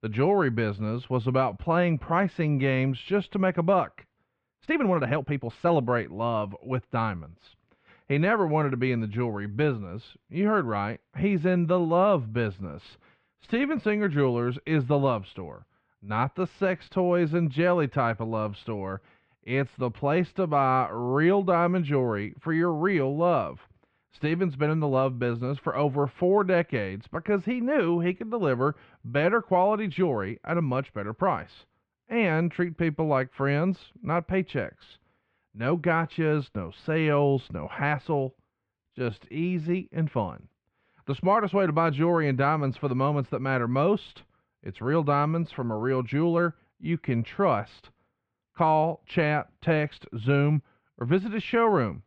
The jewelry business was about playing pricing games just to make a buck. Steven wanted to help people celebrate love with diamonds. He never wanted to be in the jewelry business. You heard right. He's in the love business. Steven Singer Jewelers is the love store, not the sex toys and jelly type of love store. It's the place to buy real diamond jewelry for your real love. Steven's been in the love business for over four decades because he knew he could deliver better quality jewelry at a much better price and treat people like friends, not paychecks. No gotchas, no sales, no hassle, just easy and fun. The smartest way to buy jewelry and diamonds for the moments that matter most. It's real diamonds from a real jeweler. You can trust call, chat, text, zoom, or visit a showroom